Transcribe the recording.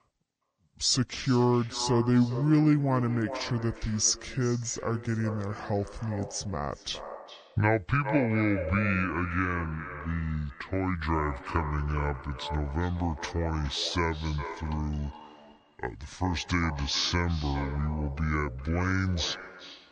secured. So they really want to make sure that these kids are getting their health needs met. Now people will be, again, the toy drive coming up. It's November 27th through uh, the first day of December. We will be at Blaine's